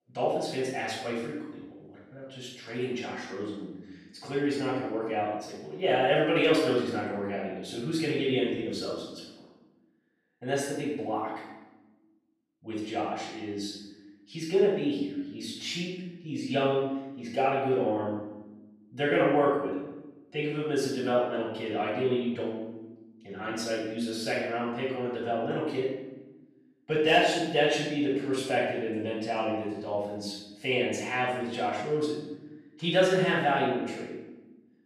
Dolphins fans ask quite frequently, well, what about just trading Josh Rosen? And it's clear he's not going to work out. And it's like, well, yeah, everybody else knows he's not going to work out either. So who's going to give you anything of substance for him? and that's the big block with josh is he's going to be here he's cheap he's young he's got a good arm they're going to work with him think of him as a developmental kid ideally you don't in hindsight use a second round pick on a developmental kid but that should, that should be the perspective and the mentality that the dolphins fans have with josh rosen he doesn't have value in a trade